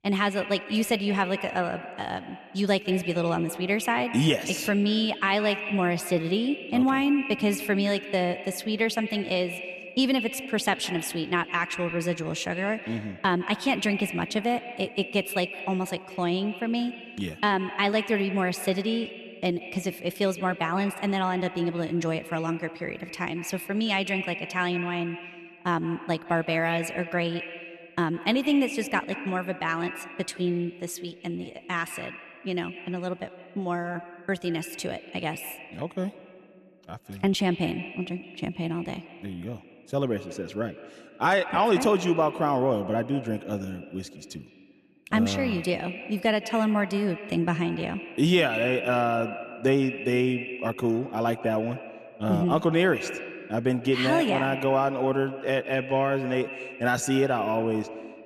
and has a like you said you have like a, a um, you like things to be a little on the sweeter side. Yes. Like for me, I like more acidity in okay. wine because for me, like the the sweeter something is, even if it's perception of sweet, not actual residual sugar. Mm-hmm. Um, I can't drink as much of it. it. It gets like almost like cloying for me. Yeah. Um, I like there to be more acidity and because it feels more balanced and then i'll end up being able to enjoy it for a longer period of time so for me i drink like italian wine um, like barbera's are great um, anything that's just got like more of a balance between the sweet and the acid you know and a little bit more earthiness to it i guess okay I feel and champagne you. i'll drink champagne all day there you go celebrate that's right i, that's I only right. told you about crown royal but i do drink other whiskeys too I'm uh, sure you do. You've got a more dude thing behind you. Yeah, they, uh, they, they are cool. I like that one, uh, mm-hmm. Uncle Nearest. I've been getting Hell that yeah. when I go out and order at at bars, and they, and I see it. I always